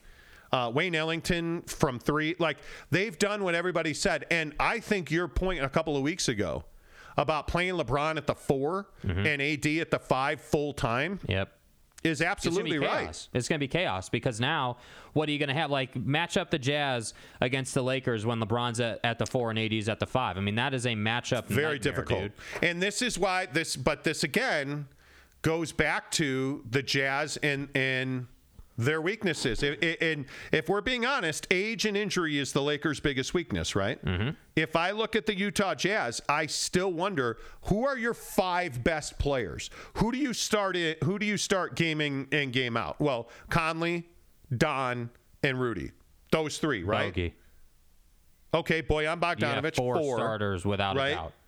Uh, Wayne Ellington from three, like they've done what everybody said, and I think your point a couple of weeks ago about playing LeBron at the four mm-hmm. and AD at the five full time, yep. is absolutely it's gonna be chaos. right. It's going to be chaos because now what are you going to have? Like match up the Jazz against the Lakers when LeBron's at, at the four and AD's at the five. I mean that is a matchup it's very difficult, dude. and this is why this. But this again goes back to the Jazz and and. Their weaknesses. And if we're being honest, age and injury is the Lakers' biggest weakness, right? Mm-hmm. If I look at the Utah Jazz, I still wonder who are your five best players? Who do you start in? Who do you start gaming and game out? Well, Conley, Don, and Rudy. Those three, right? Bogie. Okay, boy, I'm Bogdanovich. You have four, four starters without right? a doubt.